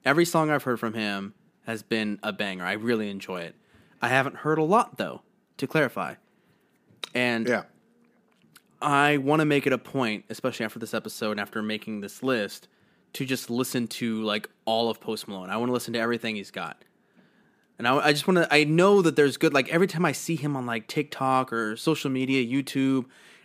every song i've heard from him has been a banger i really enjoy it i haven't heard a lot though to clarify and yeah i want to make it a point especially after this episode and after making this list to just listen to like all of post malone i want to listen to everything he's got and i, I just want to i know that there's good like every time i see him on like tiktok or social media youtube